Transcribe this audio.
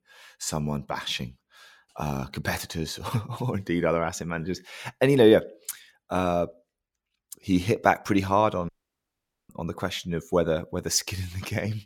someone bashing. Uh, competitors, or, or indeed other asset managers, and you know, yeah, uh, he hit back pretty hard on on the question of whether whether skin in the game